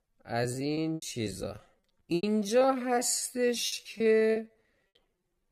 از این چیزا اینجا هستش که